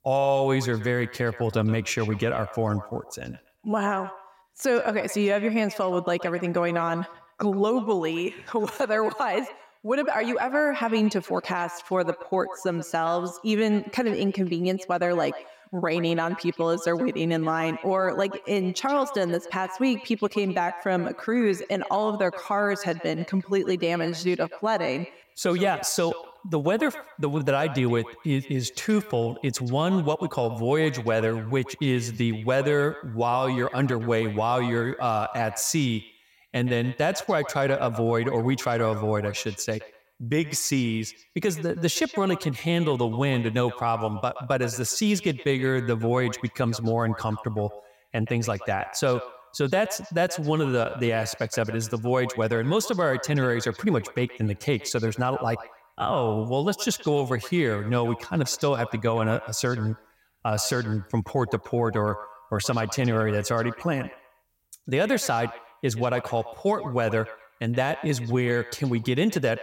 always are very careful to make sure we get our foreign ports in. Wow. So okay. So you have your hands full with like everything going on globally, weather what about, are you ever having to forecast for the ports themselves? Even kind of inconvenience weather, like raining on people as they're waiting in line, or like in Charleston this past week, people came back from a cruise and all of their cars had been completely damaged due to flooding. So yeah, so the weather that I deal with is, is twofold. It's one what we call voyage weather, which is the weather while you're underway, while you're uh, at sea. And then that's where I try to avoid, or we try to avoid, I should say, big seas, because the, the ship really can handle the wind, no problem. But but as the seas get bigger, the voyage becomes more uncomfortable and things like that. So so that's that's one of the, the aspects of it is the voyage weather. And most of our itineraries are pretty much baked in the cake. So there's not like, oh, well, let's just go over here. No, we kind of still have to go in a, a certain a certain from port to port or or some itinerary that's already planned. The other side is what I call port weather. And that is where can we get into that